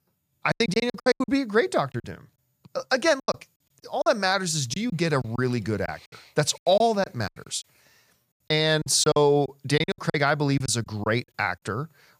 I think Daniel Craig would be a great Doctor Doom. Again, look, all that matters is do you get a really good actor? That's all that matters. And so Daniel Craig, I believe, is a great actor.